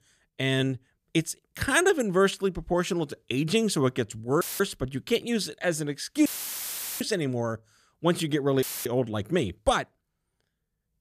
and it's kind of inversely proportional to aging, so it gets worse, but you can't use it as an excuse anymore once you get really old like me. But